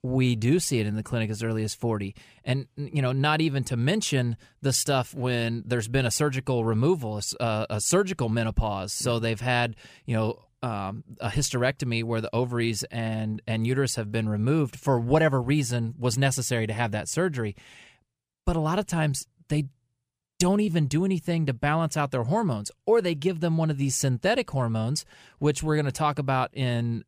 We do see it in the clinic as early as forty, and you know, not even to mention the stuff when there's been a surgical removal, a, a surgical menopause. So they've had you know. Um, a hysterectomy where the ovaries and, and uterus have been removed for whatever reason was necessary to have that surgery. But a lot of times they don't even do anything to balance out their hormones, or they give them one of these synthetic hormones, which we're going to talk about in